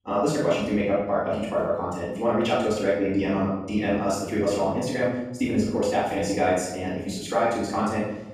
Uh, listener questions do make up a part, a huge part of our content. If you want to reach out to us directly and DM, him, DM us, the three of us are all on Instagram. Steven is of course at fantasy guides. And if you subscribe to his content,